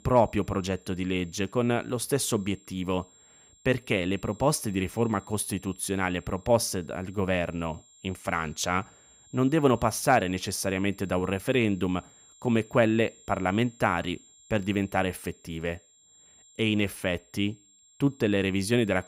proprio progetto di legge con lo stesso obiettivo, perché le proposte di riforma costituzionale proposte dal governo in Francia non devono passare necessariamente da un referendum come quelle parlamentari per diventare effettive. E in effetti tutte le revisioni della